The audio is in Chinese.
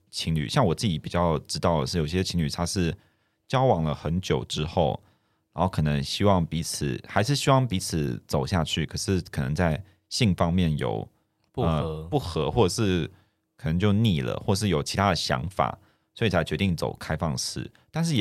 情侣，像我自己比较知道的是，有些情侣他是交往了很久之后，然后可能希望彼此还是希望彼此走下去，可是可能在性方面有不、呃、不合，或者是可能就腻了，或是有其他的想法。所以才决定走开放式，但是